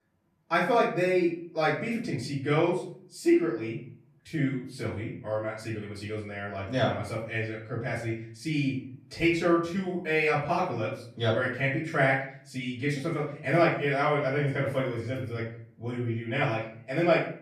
I feel like they. Like B fifteen, she goes secretly to Sylvie, or not secretly, but she goes in there like yeah. you know, as stuff as capacity. She takes her to a apocalypse yep. where it can't be tracked. She gets herself stuff, and then like it, I, I think it's kind of funny the way she says, but she's like, what do we do now? Like, and then like